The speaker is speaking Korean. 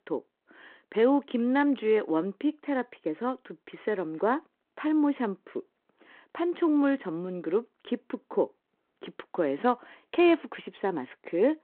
배우 김남주의 원픽 테라픽에서 두피 세럼과 탈모 샴푸. 판촉물 전문그룹 기프코. 기프코에서 KF94 마스크,